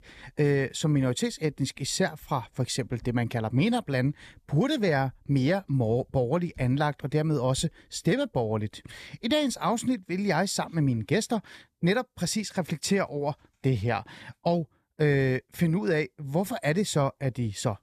øh, som minoritetsetnisk, især fra for eksempel det, man kalder bland, burde være mere borgerligt anlagt, og dermed også stemme borgerligt. I dagens afsnit vil jeg sammen med mine gæster netop præcis reflektere over det her, og øh, finde ud af, hvorfor er det så, at de så